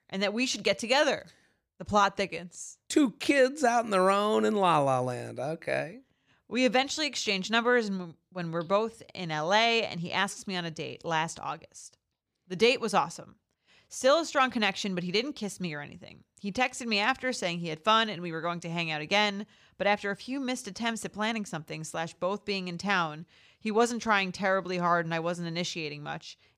and that we should get together. The plot thickens. Two kids out on their own in La La Land. Okay. We eventually exchange numbers, when we're both in LA, and he asks me on a date last August. The date was awesome still a strong connection but he didn't kiss me or anything he texted me after saying he had fun and we were going to hang out again but after a few missed attempts at planning something slash both being in town he wasn't trying terribly hard and i wasn't initiating much